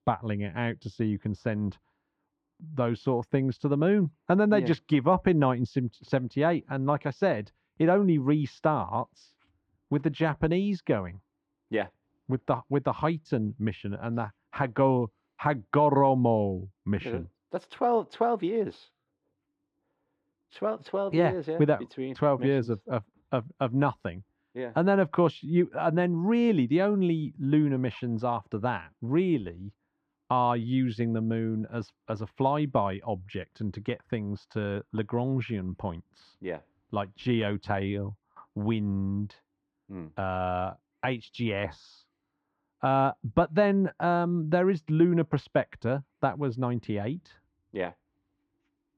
battling it out to see you can send those sort of things to the moon. And then they yeah. just give up in 1978. And like I said, it only restarts. With the Japanese going. Yeah. With the with the mission and the Hagoromo mission. Yeah. That's 12, 12 years. 12, 12 yeah. years, yeah. Between twelve missions. years of, of, of, of nothing. Yeah. And then of course you and then really the only lunar missions after that really are using the moon as, as a flyby object and to get things to Lagrangian points. Yeah. Like Geotail, wind. Mm. Uh HGS. Uh, but then um, there is Lunar Prospector. That was 98.